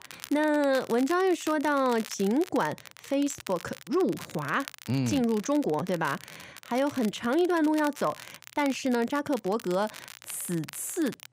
，那文章又说到，尽管 Facebook 入华、嗯，进入中国，对吧？还有很长一段路要走，但是呢，扎克伯格此次